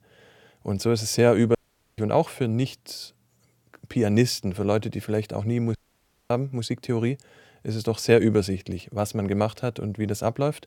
Und so ist es sehr übersichtlich und auch für Nicht-Pianisten, für Leute, die vielleicht auch nie Musik haben, Musiktheorie, ist es doch sehr übersichtlich, was man gemacht hat und wie das abläuft.